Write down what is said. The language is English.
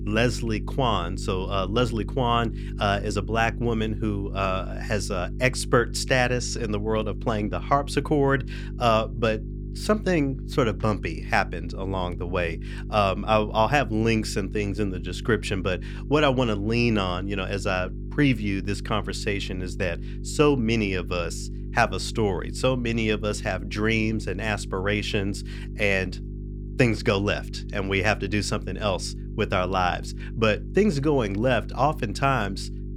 Leslie Kwan. So uh, Leslie Kwan uh, is a black woman who uh, has uh, expert status in the the world of playing the harpsichord, uh, but something sort of bumpy happened along the way. Um, I'll, I'll have links and things in the description, but what I want to lean on, you know, as I preview this conversation is that so many of us have a story. So many of us have dreams and aspirations, and things go left, and we have to do something else with our lives. But things going left oftentimes.